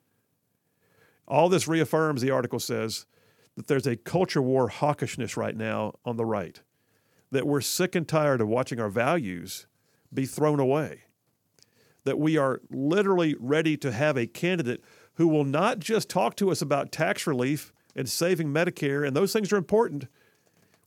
86%. all this reaffirms the article says that there's a culture war hawkishness right now on the right, that we're sick and tired of watching our values be thrown away, that we are literally ready to have a candidate who will not just talk to us about tax relief and saving medicare and those things are important,